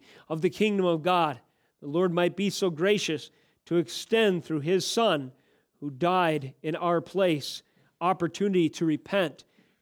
of the kingdom of God. The Lord might be so gracious to extend through His Son, who died in our place, opportunity to repent